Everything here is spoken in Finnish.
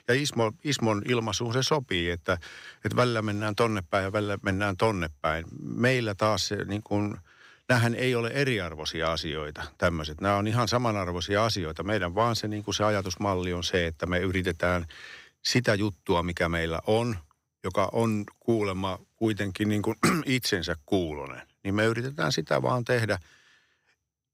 Ja Ismo, Ismon ilmaisuus sopii, että, että välillä mennään tonne päin ja välillä mennään tonne päin. Meillä taas se niin Nämähän ei ole eriarvoisia asioita tämmöiset. Nämä on ihan samanarvoisia asioita meidän, vaan se, niin kuin se ajatusmalli on se, että me yritetään sitä juttua, mikä meillä on, joka on kuulemma kuitenkin niin kuin itsensä kuulonen. Niin me yritetään sitä vaan tehdä